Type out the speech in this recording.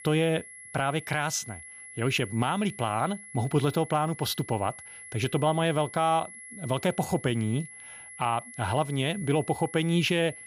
to je právě krásné, jo, že mám-li plán, mohu podle toho plánu postupovat, takže to bylo moje velká, velké pochopení a hlavně bylo pochopení, že